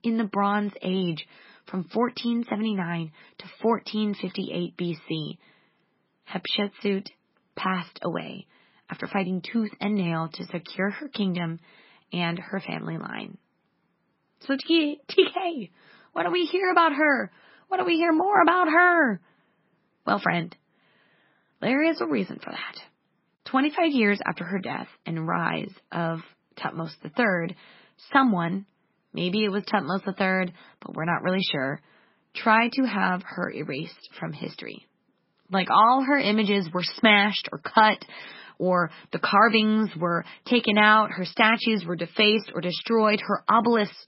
in the Bronze Age, from 1479 to 1458 BC, Hatshepsut passed away after fighting tooth and nail to secure her kingdom and her family line. So, TK, TK, what do we hear about her? What do we hear more about her? Well, friend, there is a reason for that. 25 years after her death and rise of Thutmose III, someone, maybe it was Thutmose III, but we're not really sure, tried to have her erased from history. Like all her images were smashed or cut, or the carvings were taken out, her statues were defaced or destroyed, her obelisks